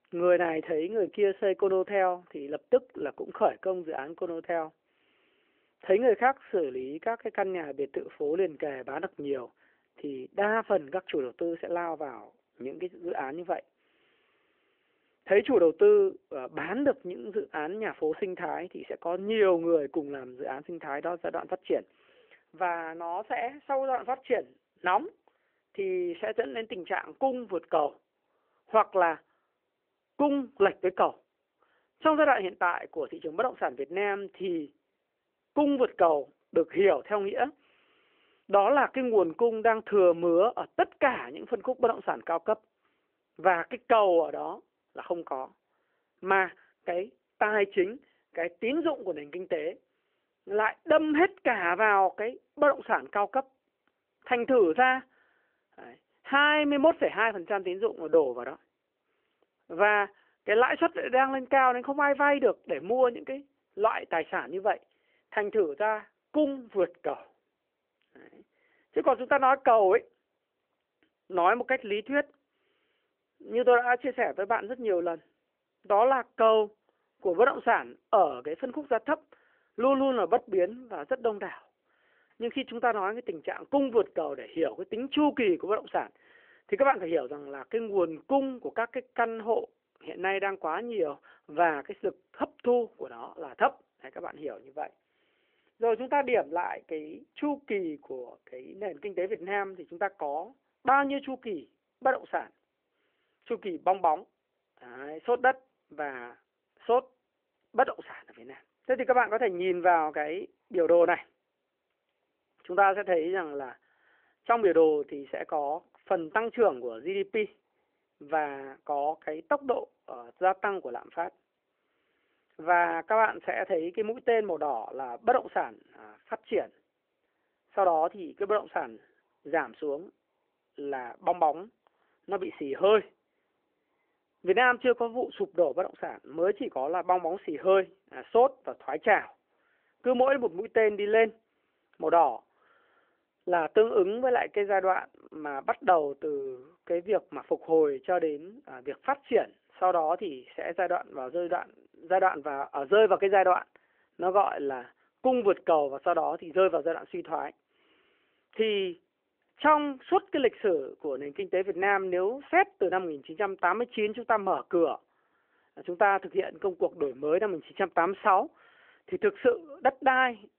Người này thấy người kia xây Conotel thì lập tức là cũng khởi công dự án Conotel. Thấy người khác xử lý các cái căn nhà biệt thự phố liền kề bán được nhiều thì đa phần các chủ đầu tư sẽ lao vào những cái dự án như vậy. Thấy chủ đầu tư bán được những dự án nhà phố sinh thái thì sẽ có nhiều người cùng làm dự án sinh thái đó giai đoạn phát triển. Và nó sẽ sau giai đoạn phát triển nóng thì sẽ dẫn đến tình trạng cung vượt cầu hoặc là cung lệch với cầu trong giai đoạn hiện tại của thị trường bất động sản việt nam thì cung vượt cầu được hiểu theo nghĩa đó là cái nguồn cung đang thừa mứa ở tất cả những phân khúc bất động sản cao cấp và cái cầu ở đó là không có mà cái tài chính cái tín dụng của nền kinh tế lại đâm hết cả vào cái bất động sản cao cấp thành thử ra 21,2% tín dụng và đổ vào đó Và cái lãi suất đang lên cao Nên không ai vay được để mua những cái loại tài sản như vậy Thành thử ra cung vượt cầu Chứ còn chúng ta nói cầu ấy Nói một cách lý thuyết Như tôi đã chia sẻ với bạn rất nhiều lần Đó là cầu của bất động sản Ở cái phân khúc giá thấp Luôn luôn là bất biến và rất đông đảo nhưng khi chúng ta nói cái tình trạng cung vượt cầu để hiểu cái tính chu kỳ của bất động sản thì các bạn phải hiểu rằng là cái nguồn cung của các cái căn hộ hiện nay đang quá nhiều và cái lực hấp thu của nó là thấp. Đấy, các bạn hiểu như vậy. Rồi chúng ta điểm lại cái chu kỳ của cái nền kinh tế Việt Nam thì chúng ta có bao nhiêu chu kỳ bất động sản. Chu kỳ bong bóng, đấy, sốt đất và sốt bất động sản ở Việt Nam. Thế thì các bạn có thể nhìn vào cái biểu đồ này chúng ta sẽ thấy rằng là trong biểu đồ thì sẽ có phần tăng trưởng của gdp và có cái tốc độ ở gia tăng của lạm phát và các bạn sẽ thấy cái mũi tên màu đỏ là bất động sản phát triển sau đó thì cái bất động sản giảm xuống là bong bóng nó bị xì hơi việt nam chưa có vụ sụp đổ bất động sản mới chỉ có là bong bóng xì hơi à, sốt và thoái trào cứ mỗi một mũi tên đi lên màu đỏ là tương ứng với lại cái giai đoạn mà bắt đầu từ cái việc mà phục hồi cho đến à, việc phát triển, sau đó thì sẽ giai đoạn vào giai đoạn giai đoạn và à, rơi vào cái giai đoạn nó gọi là cung vượt cầu và sau đó thì rơi vào giai đoạn suy thoái. Thì trong suốt cái lịch sử của nền kinh tế Việt Nam nếu xét từ năm 1989 chúng ta mở cửa chúng ta thực hiện công cuộc đổi mới năm 1986 thì thực sự đất đai